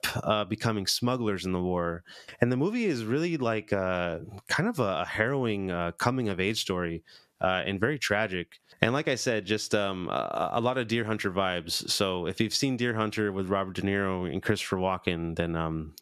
uh, becoming smugglers in the war and the movie is really like a, kind of a, a harrowing uh, coming of age story uh, and very tragic and like i said just um, a, a lot of deer hunter vibes so if you've seen deer hunter with robert de niro and christopher walken then um,